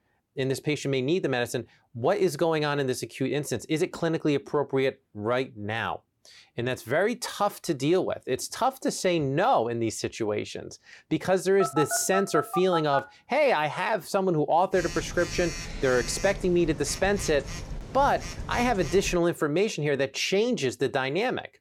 and this patient may need the medicine, what is going on in this acute instance? Is it clinically appropriate right now? and that's very tough to deal with it's tough to say no in these situations because there is this sense or feeling of hey i have someone who authored a prescription they're expecting me to dispense it but i have additional information here that changes the dynamic